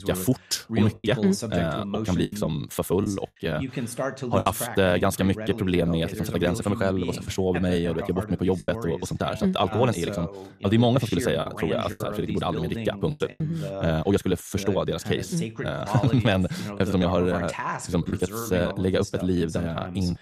fort och mycket. Mm. Eh, och kan bli liksom för full och eh, har haft eh, ganska mycket problem med att liksom, sätta gränser för mig själv och försova mig och göra bort mig på jobbet och, och sånt där. Så mm. att Alkoholen är liksom, alltså det är många som skulle säga tror jag, alltså så här, Fredrik du borde aldrig mer dricka, punkt slut. Mm. Eh, och jag skulle förstå deras case. Mm. men eftersom jag har liksom lyckats lägga upp ett liv där jag